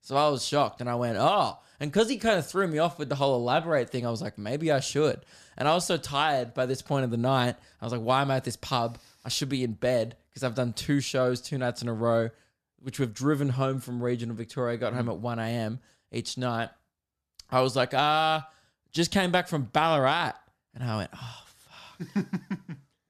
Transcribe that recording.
So I was shocked, and I went, "Oh!" And because he kind of threw me off with the whole elaborate thing, I was like, "Maybe I should." And I was so tired by this point of the night. I was like, "Why am I at this pub? I should be in bed because I've done two shows, two nights in a row, which we've driven home from regional Victoria. Got mm-hmm. home at one a.m. each night. I was like, "Ah, uh, just came back from Ballarat," and I went, "Oh